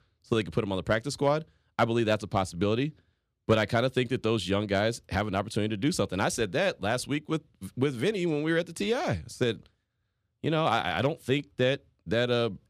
so they can put them on the practice squad. I believe that's a possibility, but I kind of think that those young guys have an opportunity to do something. I said that last week with, with Vinny when we were at the TI. I said, you know, I I don't think that that uh